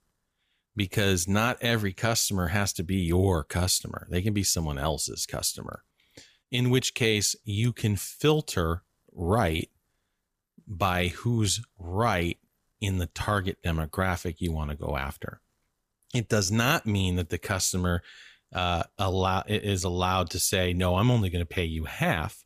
because not every customer has to be your customer. They can be someone else's customer, in which case you can filter right by who's right in the target demographic you want to go after. It does not mean that the customer. Uh, allow, is allowed to say, no, I'm only going to pay you half.